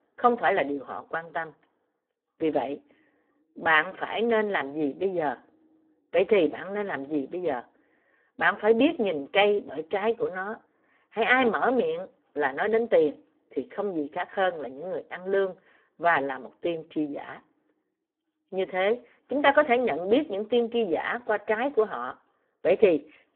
không phải là điều họ quan tâm. Vì vậy, bạn phải nên làm gì bây giờ? Vậy thì bạn nên làm gì bây giờ? Bạn phải biết nhìn cây bởi trái của nó. Hay ai mở miệng là nói đến tiền thì không gì khác hơn là những người ăn lương và là một tiên tri giả. Như thế, chúng ta có thể nhận biết những tiên tri giả qua trái của họ vậy thì